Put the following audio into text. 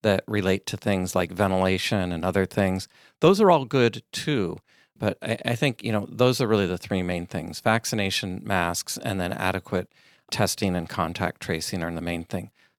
that relate to things like ventilation and other things. those are all good, too. but i think, you know, those are really the three main things. vaccination masks and then adequate testing and contact tracing are the main thing.